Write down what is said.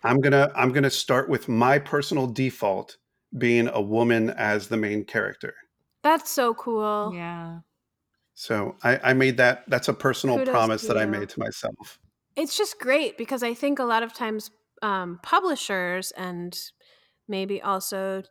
I'm gonna I'm gonna start with my personal default being a woman as the main character. That's so cool. Yeah. So, I, I made that. That's a personal Kudos promise that I made to myself. It's just great because I think a lot of times um, publishers and maybe also